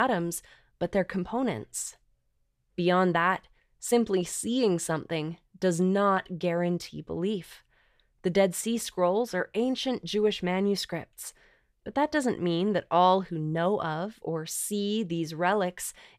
but their components. Beyond that, simply seeing something does not guarantee belief. The Dead Sea Scrolls are ancient Jewish manuscripts, but that doesn't mean that all who know of or see these relics